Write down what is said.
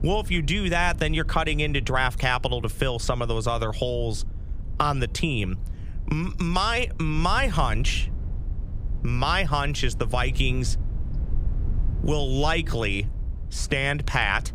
well if you do that then you're cutting into draft capital to fill some of those other holes on the team my my hunch my hunch is the vikings will likely stand pat